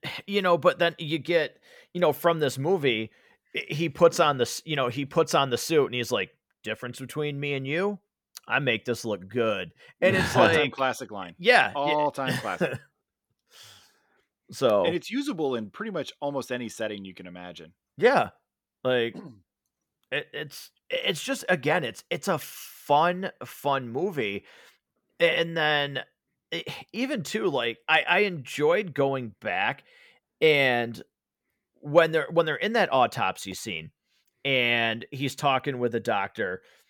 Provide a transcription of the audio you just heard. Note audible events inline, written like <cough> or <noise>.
you know, but then you get, you know, from this movie, he puts on this, you know, he puts on the suit and he's like, "Difference between me and you? I make this look good." And it's <laughs> like classic line. Yeah, all-time <laughs> classic. So, and it's usable in pretty much almost any setting you can imagine. Yeah, like it, it's it's just again it's it's a fun fun movie, and then it, even too like I I enjoyed going back, and when they're when they're in that autopsy scene, and he's talking with a doctor,